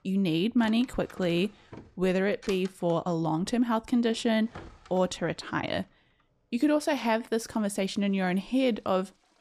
you need money quickly, whether it be for a long-term health condition or to retire. You could also have this conversation in your own head of.